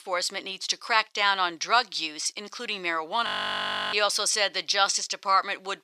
needs to crack down on drug use, including marijuana. He also said the Justice Department would